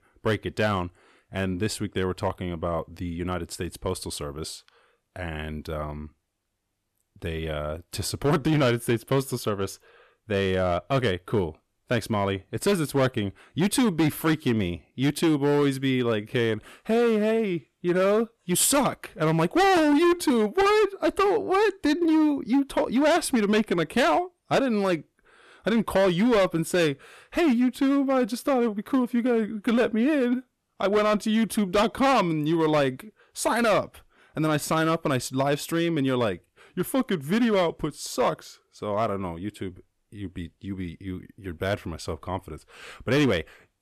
break it down and this week they were talking about the United States Postal Service, and um, they uh, to support the United States Postal Service, they uh, okay cool thanks Molly. It says it's working. YouTube be freaking me. YouTube always be like hey hey you know you suck and I'm like whoa YouTube what I thought what didn't you you told ta- you asked me to make an account I didn't like I didn't call you up and say hey YouTube I just thought it would be cool if you guys could let me in. I went on to youtube.com and you were like sign up. And then I sign up and I live stream and you're like your fucking video output sucks. So I don't know, YouTube you be you be you you're bad for my self confidence. But anyway,